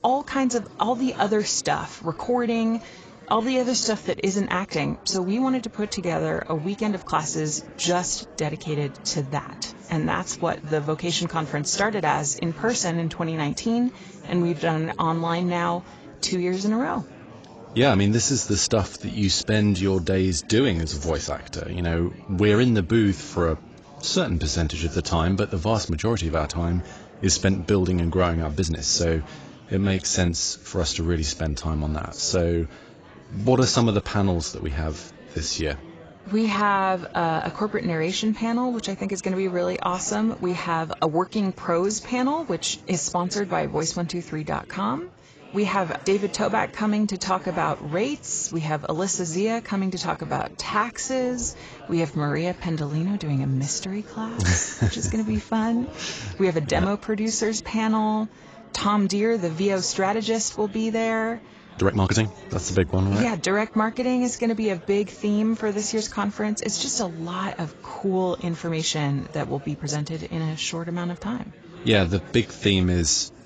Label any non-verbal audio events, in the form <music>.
all kinds of all the other stuff, recording, all the other stuff that isn't acting. So, we wanted to put together a weekend of classes just dedicated to that. And that's what the Vocation Conference started as in person in 2019. And we've done it online now two years in a row. Yeah. I mean, this is the stuff that you spend your days doing as a voice actor. You know, we're in the booth for a Certain percentage of the time, but the vast majority of our time is spent building and growing our business. So it makes sense for us to really spend time on that. So, what are some of the panels that we have this year? We have a corporate narration panel, which I think is going to be really awesome. We have a working prose panel, which is sponsored by voice123.com. We have David Tobak coming to talk about rates. We have Alyssa Zia coming to talk about taxes. We have Maria Pendolino doing a mystery class, which is <laughs> going to be fun. We have a demo yeah. producers panel. Tom Deere, the VO strategist, will be there. Direct marketing, that's a big one, right? Yeah, direct marketing is going to be a big theme for this year's conference. It's just a lot of cool information that will be presented in a short amount of time. Yeah, the big theme is.